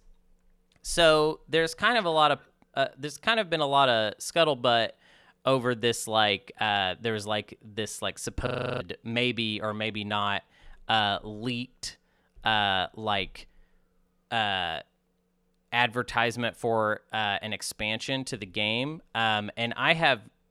So there's kind of a lot of. Uh, there's kind of been a lot of scuttlebutt over this like uh, there was like this like supposed maybe or maybe not uh, leaked uh, like uh, advertisement for uh, an expansion to the game um, and i